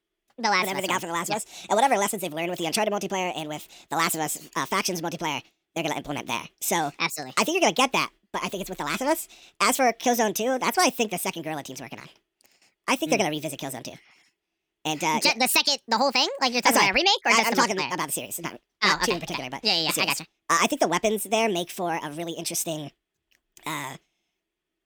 The Last Whatever they got from the Last of yeah. Us, and whatever lessons they've learned with the Uncharted multiplayer and with the Last of Us uh, factions multiplayer, they're going to implement there. So, absolutely, I think you're going to get that. But I think it's with the Last of Us. As for Killzone Two, that's what I think the second Guerrilla team's working on. I think mm. they're going to revisit Killzone Two, and uh, just yeah. the second, the whole thing, like you're talking oh, about a remake or I, just I'm the talking about the series, not. Not oh, okay. two in particular okay. but yeah yeah, yeah. i gotcha uh, i think the weapons there make for a really interesting uh,